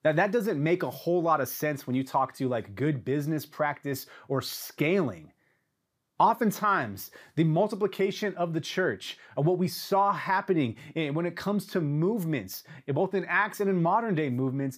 Now, that doesn't make a whole lot of sense when you talk to like good business practice or scaling oftentimes the multiplication of the church and what we saw happening when it comes to movements, it, both in acts and in modern day movements,